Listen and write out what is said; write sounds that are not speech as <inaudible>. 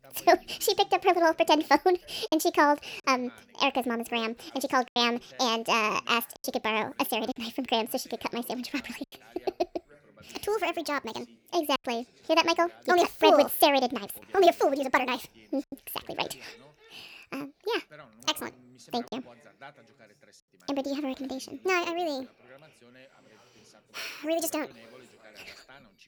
so she picked up her little pretend phone and she called um, Erica's mom is Graham, and she called Graham and uh, asked if she could borrow a serrated knife from Graham so she could cut my sandwich properly. <laughs> a tool for every job, Megan. Exactly. Hear that, Michael? You Only cut a fool. bread with serrated knives. Only a fool would use a butter knife. Mm-hmm. Exactly right. Um, yeah. Excellent. Thank you amber do you have a recommendation no i, I really I really just don't